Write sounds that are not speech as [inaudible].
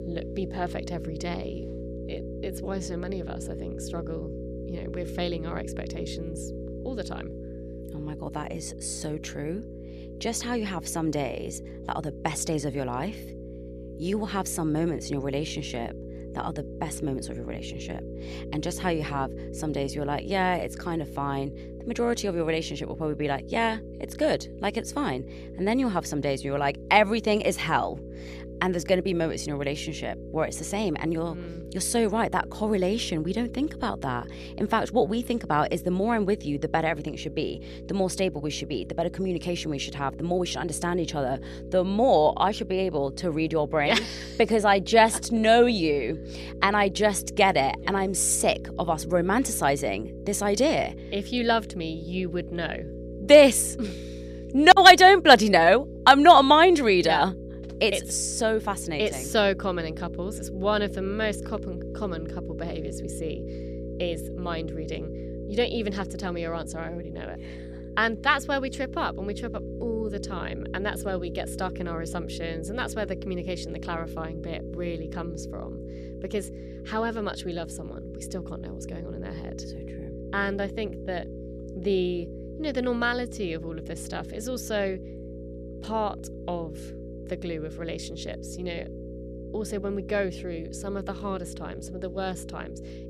look be perfect every day. It it's why so many of us, I think, struggle, you know, we're failing our expectations. All the time. Oh my God, that is so true. Just how you have some days that are the best days of your life, you will have some moments in your relationship that are the best moments of your relationship. And just how you have some days you're like, yeah, it's kind of fine. The majority of your relationship will probably be like, yeah, it's good, like it's fine. And then you'll have some days where you're like, everything is hell. And there's gonna be moments in your relationship where it's the same. And you're mm. you're so right. That correlation, we don't think about that. In fact, what we think about is the more I'm with you, the better everything should be, the more stable we should be, the better communication we should have, the more we should understand each other, the more I should be able to read your brain. Yeah. Because I just know you and I just get it. Yeah. And I'm sick of us romanticizing this idea. If you loved me, you would know. This [laughs] no, I don't bloody know. I'm not a mind reader. Yeah. It's, it's so fascinating. It's so common in couples. It's one of the most cop- common couple behaviors we see, is mind reading. You don't even have to tell me your answer; I already know it. And that's where we trip up, and we trip up all the time. And that's where we get stuck in our assumptions, and that's where the communication, the clarifying bit, really comes from. Because however much we love someone, we still can't know what's going on in their head. So true. And I think that the you know the normality of all of this stuff is also part of the glue of relationships you know also when we go through some of the hardest times some of the worst times